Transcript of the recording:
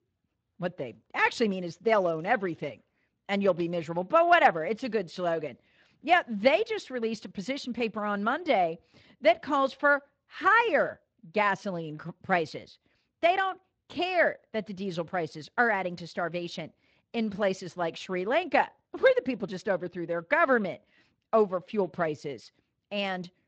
what they actually mean is they'll own everything and you'll be miserable but whatever it's a good slogan yeah, they just released a position paper on Monday that calls for higher gasoline cr- prices. They don't care that the diesel prices are adding to starvation in places like Sri Lanka, where the people just overthrew their government over fuel prices and